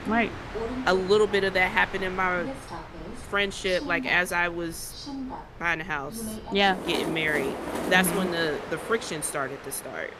right a little bit of that happened in my friendship. Like as I was buying a house, yeah, getting married. That's mm-hmm. when the the friction started to start.